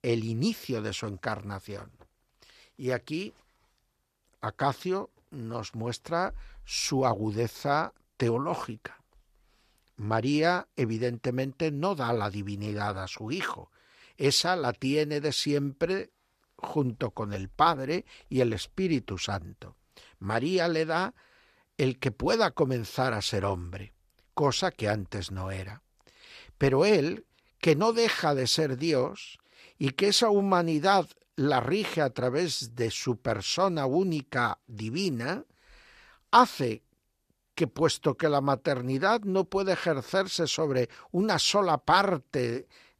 el inicio de su encarnación. Y aquí Acacio nos muestra su agudeza teológica. María evidentemente no da la divinidad a su Hijo. Esa la tiene de siempre junto con el Padre y el Espíritu Santo. María le da el que pueda comenzar a ser hombre, cosa que antes no era. Pero él, que no deja de ser Dios, y que esa humanidad la rige a través de su persona única divina, hace que, puesto que la maternidad no puede ejercerse sobre una sola parte